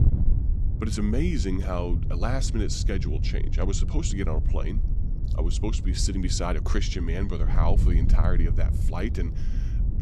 But it's amazing how a last minute schedule changed. I was supposed to get on a plane. I was supposed to be sitting beside a Christian man, Brother Howell, for the entirety of that flight. And